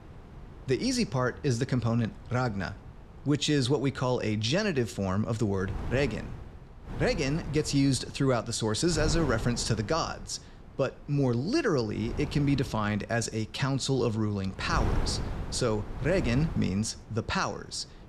the easy part is the component ragna, which is what we call a genitive form of the word "Regin." regen gets used throughout the sources as a reference to the gods, but more literally it can be defined as a council of ruling powers. So, Regen means the powers,